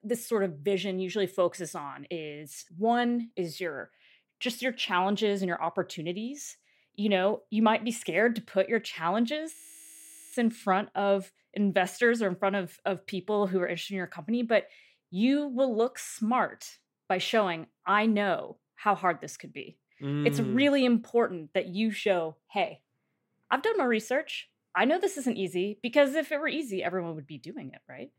this sort of vision usually focuses on is one is your just your challenges and your opportunities. You know, you might be scared to put your challenges in front of investors or in front of, of people who are interested in your company, but you will look smart by showing, I know how hard this could be. Mm. It's really important that you show, hey, I've done my research. I know this isn't easy, because if it were easy, everyone would be doing it, right?